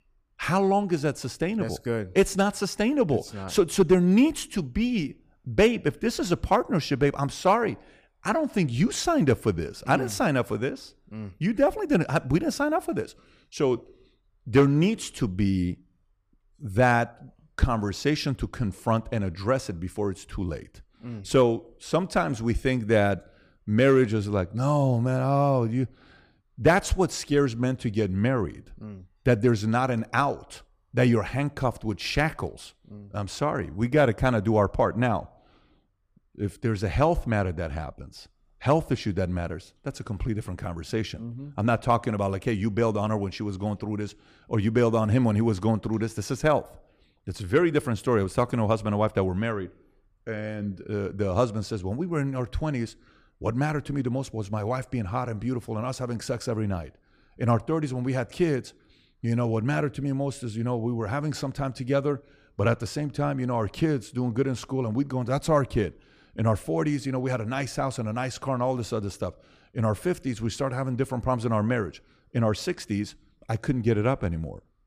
how long is that sustainable that's good. it's not sustainable it's not. so so there needs to be babe if this is a partnership babe i'm sorry i don't think you signed up for this i mm. didn't sign up for this mm. you definitely didn't we didn't sign up for this so there needs to be that conversation to confront and address it before it's too late mm. so sometimes we think that marriage is like no man oh you that's what scares men to get married mm. That there's not an out, that you're handcuffed with shackles. Mm-hmm. I'm sorry, we gotta kinda do our part. Now, if there's a health matter that happens, health issue that matters, that's a completely different conversation. Mm-hmm. I'm not talking about like, hey, you bailed on her when she was going through this, or you bailed on him when he was going through this. This is health. It's a very different story. I was talking to a husband and wife that were married, and uh, the husband says, when we were in our 20s, what mattered to me the most was my wife being hot and beautiful and us having sex every night. In our 30s, when we had kids, you know, what mattered to me most is, you know, we were having some time together, but at the same time, you know, our kids doing good in school and we'd go, that's our kid. In our 40s, you know, we had a nice house and a nice car and all this other stuff. In our 50s, we started having different problems in our marriage. In our 60s, I couldn't get it up anymore.